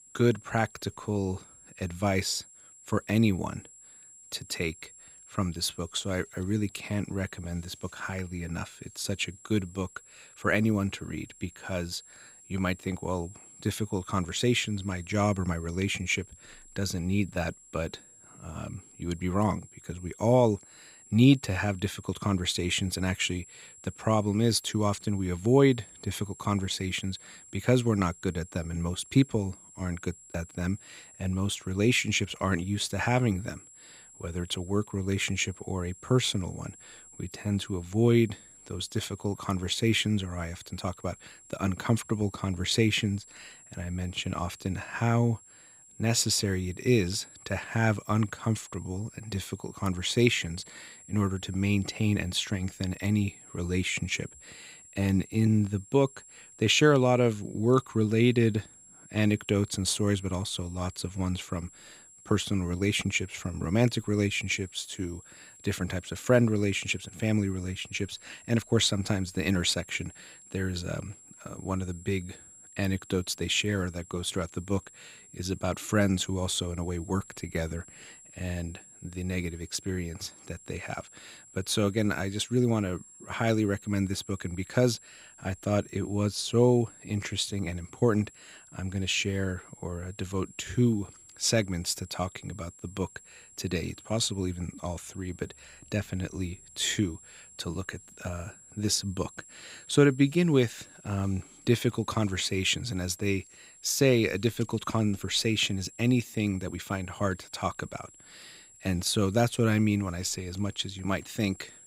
good practical advice for anyone to take from this book. So I, I really can't recommend this book highly enough. It's such a good book for anyone to read because you might think, well, difficult conversations, my job or my relationship doesn't need that, but um, you would be wrong because we all Need to have difficult conversations, and actually, the problem is too often we avoid difficult conversations because we're not good at them, and most people aren't good at them, and most relationships aren't used to having them, whether it's a work relationship or a personal one. We tend to avoid those difficult conversations, or I often talk about the uncomfortable conversations, and I mention often how. Necessary it is to have uncomfortable and difficult conversations in order to maintain and strengthen any relationship. And in the book, they share a lot of work related anecdotes and stories, but also lots of ones from personal relationships, from romantic relationships to different types of friend relationships and family relationships. And of course, sometimes the intersection. There is one of the big anecdotes they share that goes throughout the book is about friends who also in a way work together and the negative experience that they have but so again i just really want to highly recommend this book and because i thought it was so interesting and important i'm going to share or devote to Segments to talking about the book today. It's possible even all three, but definitely two to look at uh, this book. So, to begin with, um, difficult conversations. And as they say, a difficult conversation is anything that we find hard to talk about. And so, that's what I mean when I say, as much as you might think,